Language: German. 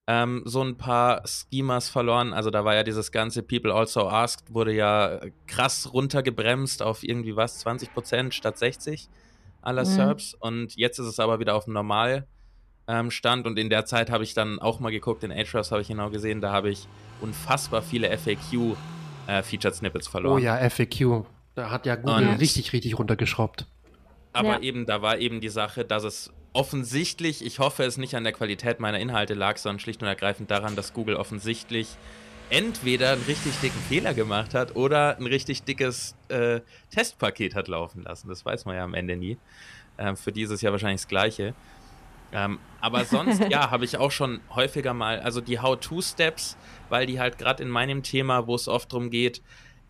ähm, so ein paar Schemas verloren. Also da war ja dieses ganze People Also Asked wurde ja krass runtergebremst auf irgendwie was 20 statt 60 aller mhm. Serbs. und jetzt ist es aber wieder auf dem Normal ähm, stand und in der Zeit habe ich dann auch mal geguckt in AdWords habe ich genau gesehen, da habe ich unfassbar viele FAQ Featured Snippets verloren. Oh ja, FAQ. Da hat ja Google und, ja richtig, richtig runtergeschraubt. Aber ja. eben, da war eben die Sache, dass es offensichtlich, ich hoffe es nicht an der Qualität meiner Inhalte lag, sondern schlicht und ergreifend daran, dass Google offensichtlich entweder einen richtig dicken Fehler gemacht hat oder ein richtig dickes äh, Testpaket hat laufen lassen. Das weiß man ja am Ende nie. Äh, für dieses Jahr wahrscheinlich das gleiche. Ähm, aber sonst, ja, habe ich auch schon häufiger mal, also die How-To-Steps, weil die halt gerade in meinem Thema, wo es oft drum geht,